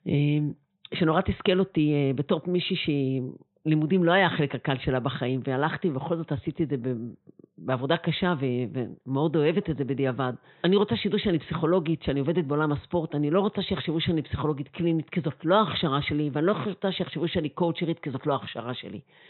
שנורא תסכל אותי בתור מישהי שלימודים לא היה החלק הקל שלה בחיים, והלכתי ובכל זאת עשיתי את זה ב... בעבודה קשה ומאוד ו- אוהבת את זה בדיעבד. אני רוצה שידעו שאני פסיכולוגית, שאני עובדת בעולם הספורט, אני לא רוצה שיחשבו שאני פסיכולוגית קלינית כי זאת לא ההכשרה שלי, ואני לא רוצה שיחשבו שאני קואוצ'רית כי זאת לא ההכשרה שלי.